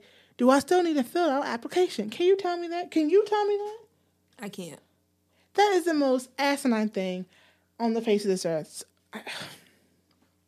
Do I still need to fill out an application? Can you tell me that? Can you tell me that? I can't. That is the most asinine thing on the face of this earth.